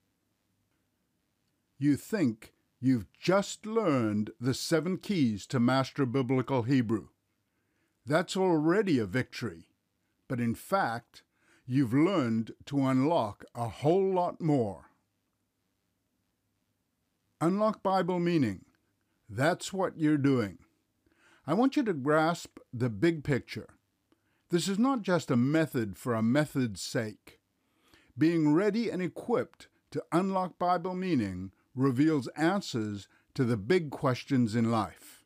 You think You've just learned the seven keys to master biblical Hebrew. That's already a victory, but in fact, you've learned to unlock a whole lot more. Unlock Bible meaning. That's what you're doing. I want you to grasp the big picture. This is not just a method for a method's sake. Being ready and equipped to unlock Bible meaning. Reveals answers to the big questions in life